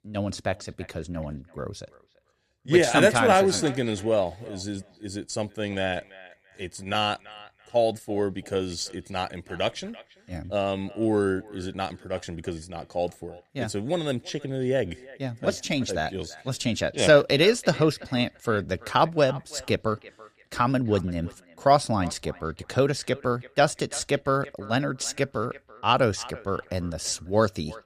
no one specs it because no one grows it yeah that's what isn't. I was thinking as well is, is is it something that it's not called for because it's not in production? Yeah. Um. Or is it not in production because it's not called for? Yeah. So, one of them, chicken or the egg. Yeah. Type, Let's, change Let's change that. Let's change that. So, it is the host plant for the cobweb skipper, common wood nymph, crossline skipper, Dakota skipper, dusted skipper, Leonard skipper, auto skipper, and the swarthy